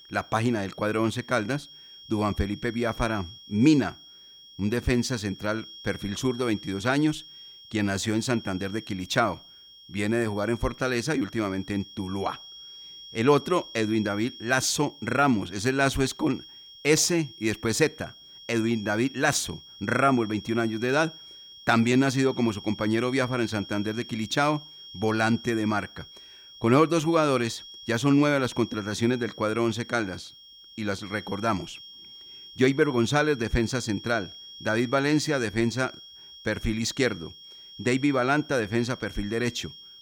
La página del cuadro 11 Caldas, Duan Felipe viáfara Mina, un defensa central perfil zurdo, 22 años, quien nació en Santander de Quilichao, viene de jugar en Fortaleza y últimamente en Tuluá. El otro, Edwin David Lazo Ramos, ese lazo es con S y después Z. Edwin David Lazo Ramos, 21 años de edad, también nacido como su compañero Víafara en Santander de Quilichao, volante de marca. Con esos dos jugadores. Ya son nueve las contrataciones del cuadro 11 Caldas y las recordamos. Yoíber González, defensa central. David Valencia, defensa perfil izquierdo. David Valanta, defensa perfil derecho.